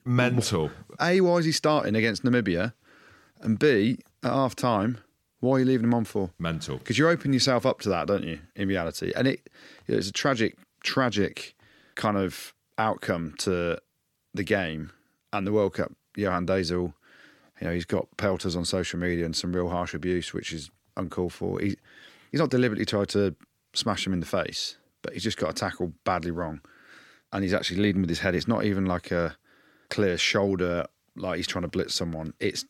Mental. A, why is he starting against Namibia? And B, at half time, why are you leaving him on for? Mental. Because you're opening yourself up to that, don't you, in reality? And it, it's a tragic, tragic kind of outcome to the game and the World Cup, Johan Daisel. You know he's got pelters on social media and some real harsh abuse, which is uncalled for. He, he's not deliberately tried to smash him in the face, but he's just got a tackle badly wrong, and he's actually leading with his head. It's not even like a clear shoulder, like he's trying to blitz someone. It's